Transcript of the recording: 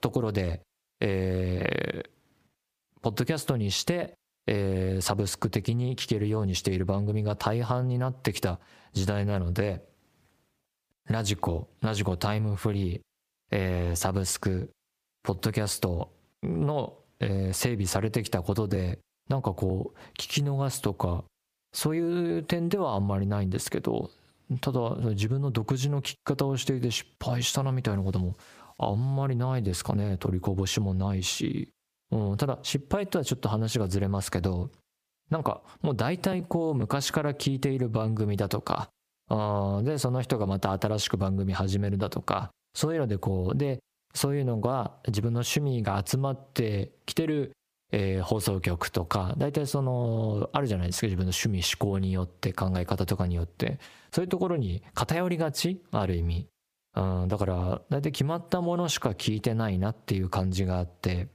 ところで、えー、ポッドキャストにして、えー、サブスク的に聞けるようにしている番組が大半になってきた時代なので、ラジコ、ラジコタイムフリー、えー、サブスク、ポッドキャストの、えー、整備されてきたことで、なんかこう、聞き逃すとか、そういう点ではあんまりないんですけど、ただ、自分の独自の聞き方をしていて失敗したなみたいなこともあんまりないですかね。取りこぼしもないし。うん、ただ、失敗とはちょっと話がずれますけど、なんか、もう大体こう、昔から聞いている番組だとか、うん、で、その人がまた新しく番組始めるだとか、そういうのでこう、で、そういうのが自分の趣味が集まってきてる、えー、放送局とか、大体その、あるじゃないですか、自分の趣味、思考によって、考え方とかによって、そういうところに偏りがち、ある意味。うん、だから、大体決まったものしか聞いてないなっていう感じがあって、